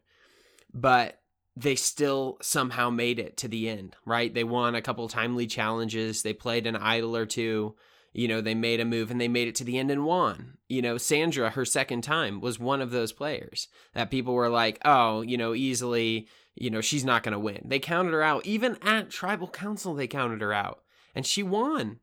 but they still somehow made it to the end right they won a couple of timely challenges they played an idol or two you know they made a move and they made it to the end and won. You know Sandra her second time was one of those players that people were like, "Oh, you know, easily, you know she's not going to win." They counted her out even at tribal council they counted her out and she won.